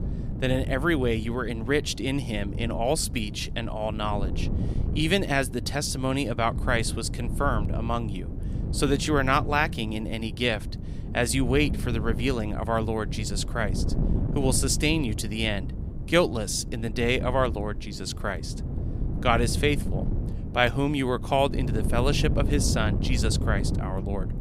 That in every way you were enriched in him in all speech and all knowledge, even as the testimony about Christ was confirmed among you, so that you are not lacking in any gift, as you wait for the revealing of our Lord Jesus Christ, who will sustain you to the end, guiltless in the day of our Lord Jesus Christ. God is faithful, by whom you were called into the fellowship of his Son, Jesus Christ our Lord.